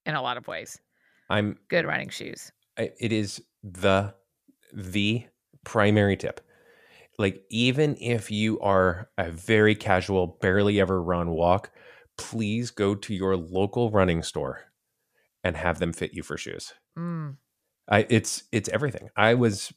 in a lot of ways. I'm good running shoes. I, it is the the primary tip. Like even if you are a very casual, barely ever run walk, please go to your local running store and have them fit you for shoes. Mm. I, it's it's everything I was